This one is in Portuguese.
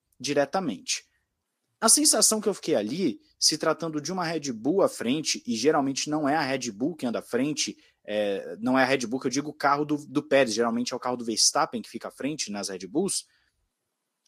diretamente. A sensação que eu fiquei ali, se tratando de uma Red Bull à frente, e geralmente não é a Red Bull que anda à frente, é, não é a Red Bull que eu digo o carro do, do Pérez, geralmente é o carro do Verstappen que fica à frente nas Red Bulls.